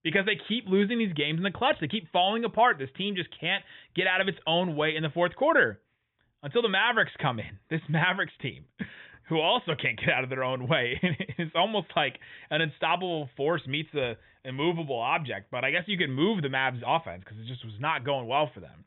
Because they keep losing these games in the clutch. They keep falling apart. This team just can't get out of its own way in the fourth quarter. Until the Mavericks come in, this Mavericks team who also can't get out of their own way. it's almost like an unstoppable force meets a immovable object. But I guess you could move the Mavs offense because it just was not going well for them.